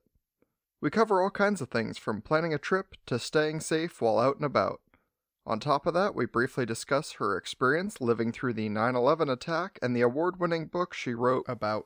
We cover all kinds of things from planning a trip to staying safe while out and about. On top of that, we briefly discuss her experience living through the 9 11 attack and the award winning book she wrote about